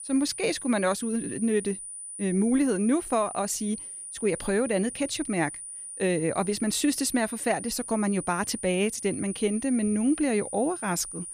Så måske skulle man også udnytte øh, muligheden nu for at sige, skulle jeg prøve et andet ketchupmærke? Øh, og hvis man synes, det smager forfærdeligt, så går man jo bare tilbage til den, man kendte. Men nogen bliver jo overrasket.